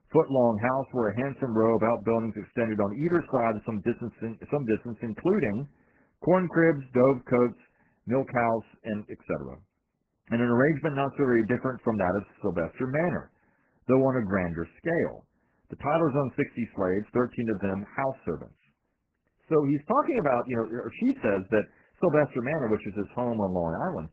foot long house where a handsome row of outbuildings extended on either side some at some distance, including corn cribs, dove coats, milk house, and etc., and an arrangement not so very different from that of Sylvester Manor, though on a grander scale. The Tyler's own 60 slaves, 13 of them house servants. So he's talking about, you know, or she says that Sylvester Manor, which is his home on Long Island,